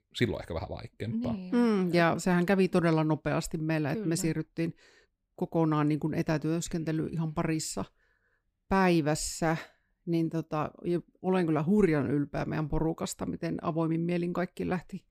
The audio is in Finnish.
silloin ehkä vähän vaikeampaa. Niin. Mm, ja sehän kävi todella nopeasti meillä, että Kyllä. me siirryttiin kokonaan niin etätyöskentely ihan parissa päivässä niin tota, ja olen kyllä hurjan ylpeä meidän porukasta, miten avoimin mielin kaikki lähti